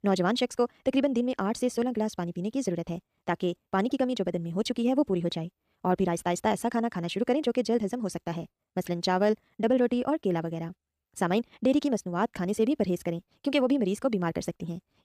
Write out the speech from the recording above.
نوجوان شخص کو تقریباً دن میں آٹھ سے سولہ گلاس پانی پینے کی ضرورت ہے تاکہ پانی کی کمی جو بدن میں ہو چکی ہے وہ پوری ہو جائے اور پھر آہستہ آہستہ ایسا کھانا کھانا شروع کریں جو کہ جلد ہضم ہو سکتا ہے مثلاً چاول ڈبل روٹی اور کیلا وغیرہ سامعین ڈیری کی مصنوعات کھانے سے بھی پرہیز کریں کیونکہ وہ بھی مریض کو بیمار کر سکتی ہیں